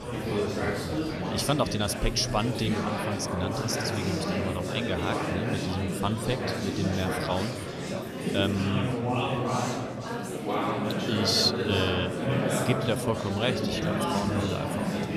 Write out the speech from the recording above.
Ja, und ich fand auch den Aspekt spannend, den du anfangs genannt hast, deswegen habe ich da nochmal drauf eingehakt, ne, mit diesem Funfact, mit den mehr Frauen. Ähm, ich äh, gebe dir da vollkommen recht, ich glaube, Frauen haben da einfach,